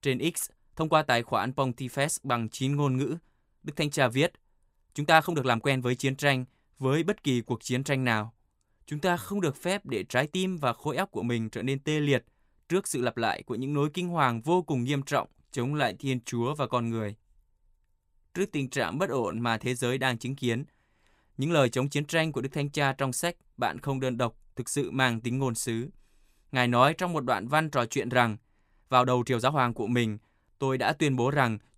Trên X, thông qua tài khoản Pontifex bằng 9 ngôn ngữ, Đức Thánh Cha viết: "Chúng ta không được làm quen với chiến tranh, với bất kỳ cuộc chiến tranh nào. Chúng ta không được phép để trái tim và khối óc của mình trở nên tê liệt trước sự lặp lại của những nỗi kinh hoàng vô cùng nghiêm trọng chống lại Thiên Chúa và con người." trước tình trạng bất ổn mà thế giới đang chứng kiến những lời chống chiến tranh của đức thanh tra trong sách bạn không đơn độc thực sự mang tính ngôn sứ ngài nói trong một đoạn văn trò chuyện rằng vào đầu triều giáo hoàng của mình tôi đã tuyên bố rằng